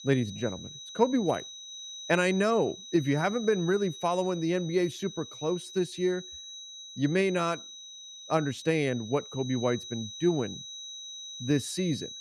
ladies and gentlemen. It's Kobe White. And I know if you haven't been really following the NBA super close this year. You may not understand what Kobe White's been doing this season